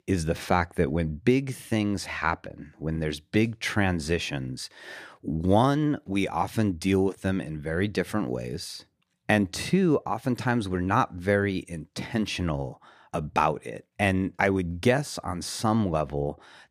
is the fact that when big things happen when there's big transitions one we often deal with them in very different ways and two oftentimes we're not very intentional about it and i would guess on some level